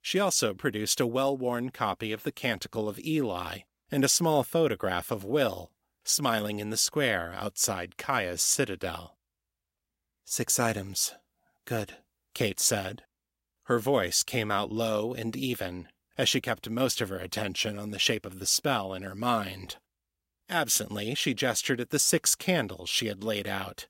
She also produced a well-worn copy of the Canticle of Eli and a small photograph of Will, smiling in the square outside Kaia's citadel. Six items. Good, Kate said. Her voice came out low and even, as she kept most of her attention on the shape of the spell in her mind. Absently, she gestured at the six candles she had laid out